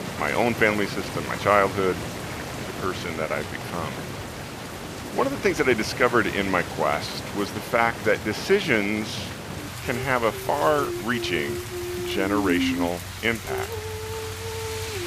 my own family system, my childhood, the person that I've become. One of the things that I discovered in my quest was the fact that decisions can have a far reaching generational impact.